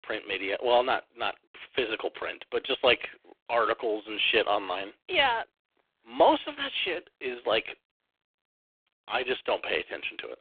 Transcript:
print media. Well, not not physical print, but just like articles and shit online. Yeah. Most of that shit is like I just don't pay attention to it.